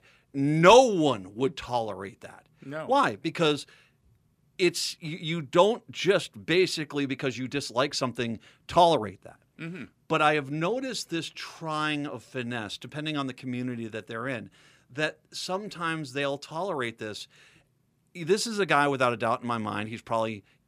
no one would tolerate that. No. Why? Because it's you don't just basically because you dislike something tolerate that, mm-hmm. but I have noticed this trying of finesse, depending on the community that they're in, that sometimes they'll tolerate this. This is a guy without a doubt in my mind, he's probably